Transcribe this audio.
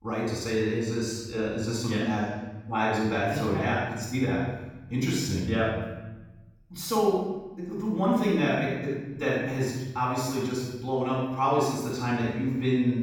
right, to say—is this—is uh, this something yes. that lives with that? So yeah, I could see that. Interesting. Yep. So the one thing that I that has obviously just blown up probably since the time that you've been